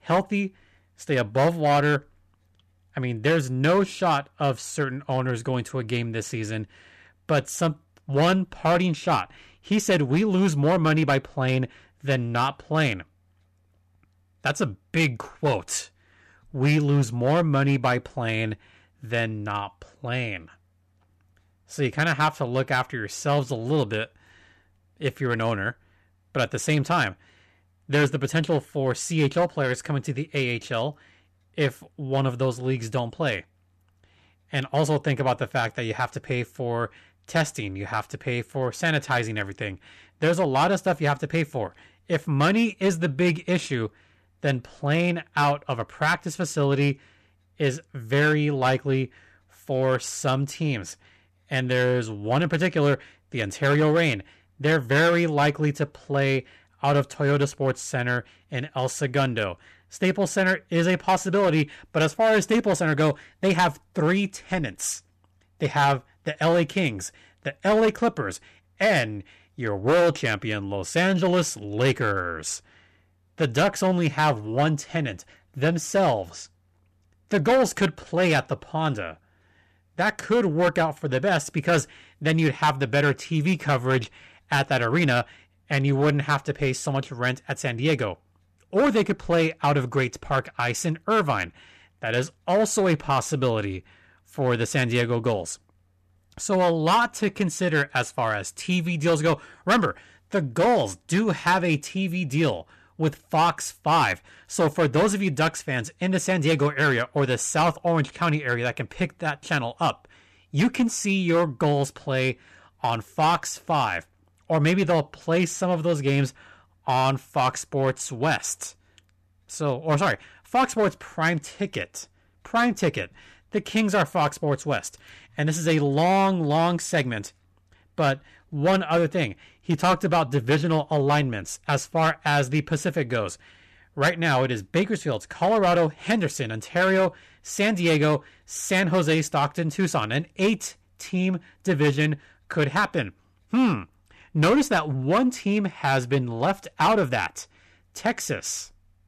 healthy, stay above water. I mean, there's no shot of certain owners going to a game this season, but some one parting shot. He said we lose more money by playing than not playing. That's a big quote. We lose more money by playing than not playing. So you kind of have to look after yourselves a little bit if you're an owner. But at the same time, there's the potential for CHL players coming to the AHL if one of those leagues don't play. And also think about the fact that you have to pay for testing, you have to pay for sanitizing everything. There's a lot of stuff you have to pay for. If money is the big issue, then playing out of a practice facility is very likely for some teams and there's one in particular the Ontario Reign they're very likely to play out of Toyota Sports Center in El Segundo Staples Center is a possibility but as far as Staples Center go they have three tenants they have the LA Kings the LA Clippers and your world champion Los Angeles Lakers the Ducks only have one tenant themselves. The Gulls could play at the Ponda. That could work out for the best because then you'd have the better TV coverage at that arena and you wouldn't have to pay so much rent at San Diego. Or they could play out of Great Park Ice in Irvine. That is also a possibility for the San Diego Gulls. So, a lot to consider as far as TV deals go. Remember, the Gulls do have a TV deal. With Fox 5. So, for those of you Ducks fans in the San Diego area or the South Orange County area that can pick that channel up, you can see your goals play on Fox 5, or maybe they'll play some of those games on Fox Sports West. So, or sorry, Fox Sports Prime Ticket. Prime Ticket. The Kings are Fox Sports West. And this is a long, long segment. But one other thing, he talked about divisional alignments as far as the Pacific goes. Right now, it is Bakersfield, Colorado, Henderson, Ontario, San Diego, San Jose, Stockton, Tucson. An eight team division could happen. Hmm. Notice that one team has been left out of that Texas.